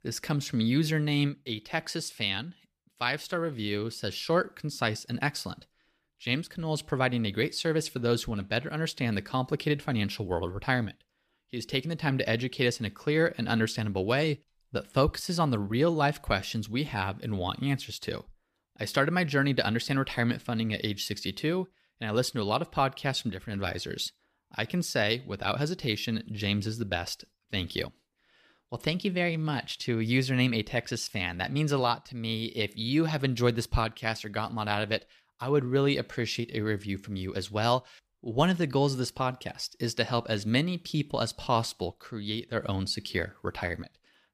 This comes from username A Texas Fan. Five star review says short, concise, and excellent. James Canole is providing a great service for those who want to better understand the complicated financial world of retirement. He is taking the time to educate us in a clear and understandable way that focuses on the real life questions we have and want answers to. I started my journey to understand retirement funding at age 62. And I listen to a lot of podcasts from different advisors. I can say without hesitation James is the best. Thank you. Well, thank you very much to username a Texas fan. That means a lot to me. If you have enjoyed this podcast or gotten a lot out of it, I would really appreciate a review from you as well. One of the goals of this podcast is to help as many people as possible create their own secure retirement.